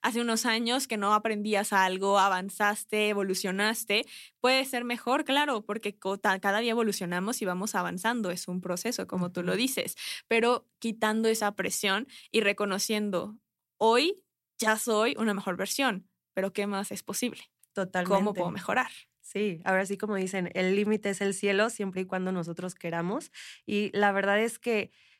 hace unos años que no aprendías algo, avanzaste, evolucionaste. Puede ser mejor, claro, porque cada día evolucionamos y vamos avanzando. Es un proceso, como uh-huh. tú lo dices. Pero quitando esa presión y reconociendo: hoy ya soy una mejor versión. Pero ¿qué más es posible? Totalmente. ¿Cómo puedo mejorar? Sí, ahora sí como dicen, el límite es el cielo siempre y cuando nosotros queramos y la verdad es que